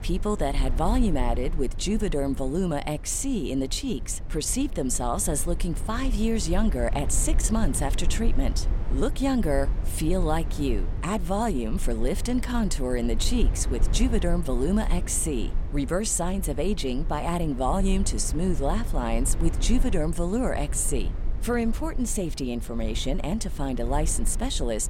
people that had volume added with Juvederm Voluma XC in the cheeks perceived themselves as looking 5 years younger at 6 months after treatment. Look younger, feel like you. Add volume for lift and contour in the cheeks with Juvederm Voluma XC. Reverse signs of aging by adding volume to smooth laugh lines with Juvederm Volure XC. For important safety information and to find a licensed specialist,